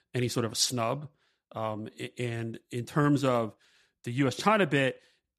any sort of a snub. Um, and in terms of the U.S. China bit.